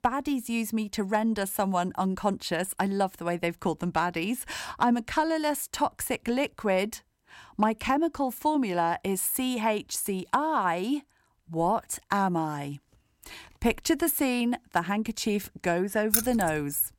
baddies use me to render someone unconscious. I love the way they've called them baddies. I'm a colourless toxic liquid. My chemical formula is CHCI. What am I? Picture the scene the handkerchief goes over the nose.